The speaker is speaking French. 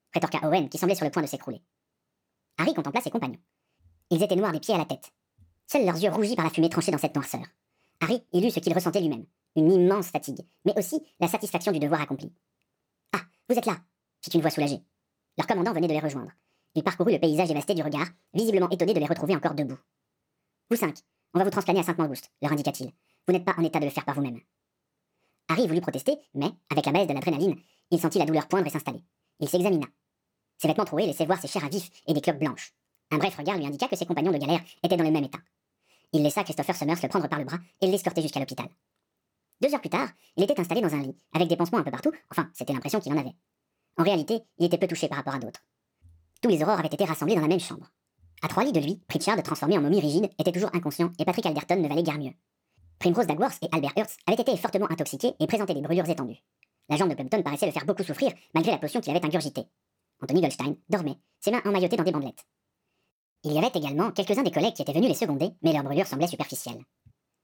rétorqua Owen, qui semblait sur le point de s'écrouler. Harry contempla ses compagnons. Ils étaient noirs des pieds à la tête, Seuls leurs yeux rougis par la fumée tranchaient dans cette noirceur. Harry, il eut ce qu'il ressentait lui-même une immense fatigue, mais aussi la satisfaction du devoir accompli. Ah Vous êtes là fit une voix soulagée. Leur commandant venait de les rejoindre. Il parcourut le paysage dévasté du regard, visiblement étonné de les retrouver encore debout. Vous cinq, on va vous transplaner à Sainte-Mangouste leur indiqua-t-il. Vous n'êtes pas en état de le faire par vous-même. Harry voulut protester, mais, avec la baisse de l'adrénaline, il sentit la douleur poindre et s'installer. Il s'examina. Ses vêtements troués laissaient voir ses chairs à vif et des cloques blanches. Un bref regard lui indiqua que ses compagnons de galère étaient dans le même état. Il laissa Christopher Summers le prendre par le bras et l'escorter jusqu'à l'hôpital. Deux heures plus tard, il était installé dans un lit, avec des pansements un peu partout, enfin, c'était l'impression qu'il en avait. En réalité, il était peu touché par rapport à d'autres. Tous les aurores avaient été rassemblés dans la même chambre. À trois lits de lui, Pritchard, transformé en momie rigide, était toujours inconscient et Patrick Alderton ne valait guère mieux. Primrose Dagworth et Albert Hertz avaient été fortement intoxiqués et présentaient des brûlures étendues. La jambe de Plumpton paraissait le faire beaucoup souffrir malgré la potion qu'il avait ingurgitée. Anthony Goldstein dormait, ses mains emmaillotées dans des bandelettes. Il y avait également quelques-uns des collègues qui étaient venus les seconder, mais leur brûlure semblait superficielle.